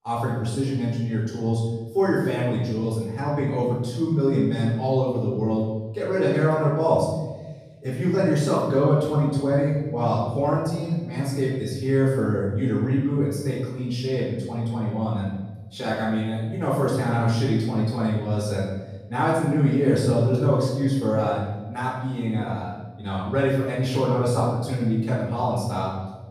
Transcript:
offering precision engineer tools for your family jewels and helping over 2 million men all over the world get rid of hair on their balls. If you let yourself go in 2020 while quarantined, Manscaped is here for you to reboot and stay clean-shaved in 2021. And Shaq, I mean, you know firsthand how shitty 2020 was, and now it's a new year, so there's no excuse for uh, not being, uh, you know, ready for any short notice opportunity, Kevin Holland style.